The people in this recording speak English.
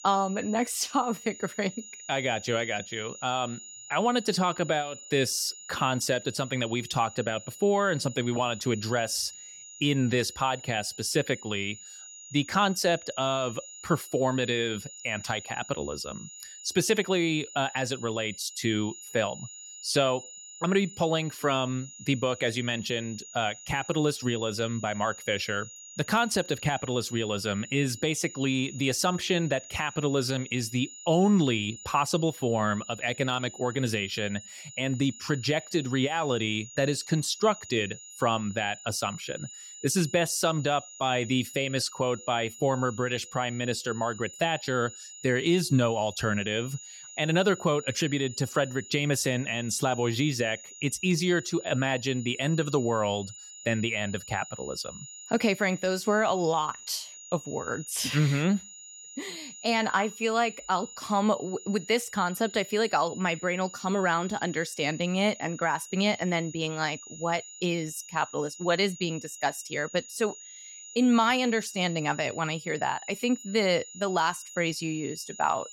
Um, next topic, Frank. I got you. I got you. Um I wanted to talk about this concept. It's something that we've talked about before, and something we wanted to address in this podcast specifically the concept of performative anti capitalism, specifically uh, as it relates to film. So, I'm going to be pulling from the book, as you mentioned, uh, Capitalist Realism by Mark Fisher. The concept of capitalist realism is basically the assumption that capitalism is the only possible form of economic organization and the projected reality that is constructed from that assumption. This is best summed up by the famous quote by former British Prime Minister Margaret Thatcher there is no alternative. And another quote attributed to Frederick Jameson and Slavoj Zizek it's easier to imagine the end of the world then the end of capitalism okay frank those were a lot of words mm-hmm. and i feel like i'll come w- with this concept i feel like i'll my brain will come around to understanding it and grasping it and then being like what is capitalist what is being discussed here but so in my understanding of it when i hear that i think the the last phrase you used about